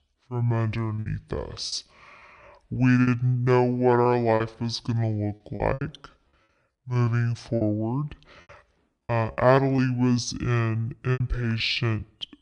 from underneath us. We didn't know what our life was going to look like moving forward. Uh, Adelie was in inpatient